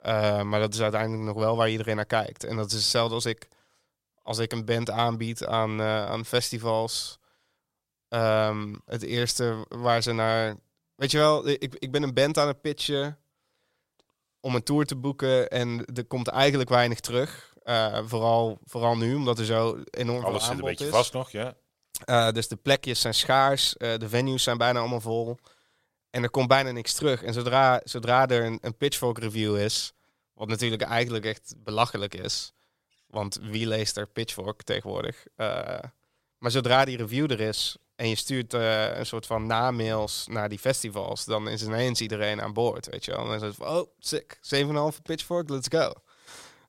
maar dat is uiteindelijk nog wel waar iedereen naar kijkt. En dat is hetzelfde als ik, als ik een band aanbied aan, uh, aan festivals. Um, het eerste waar ze naar. Weet je wel, ik, ik ben een band aan het pitchen om een tour te boeken en er komt eigenlijk weinig terug. Uh, vooral, vooral nu, omdat er zo enorm Alles veel aanbod is. Alles zit een beetje is. vast nog, ja. Uh, dus de plekjes zijn schaars, uh, de venues zijn bijna allemaal vol. En er komt bijna niks terug. En zodra, zodra er een, een Pitchfork-review is... wat natuurlijk eigenlijk echt belachelijk is... want wie leest er Pitchfork tegenwoordig? Uh, maar zodra die review er is en je stuurt uh, een soort van na-mails naar die festivals... dan is ineens iedereen aan boord, weet je wel. En dan is het van, oh, sick, 7,5 pitchfork, let's go.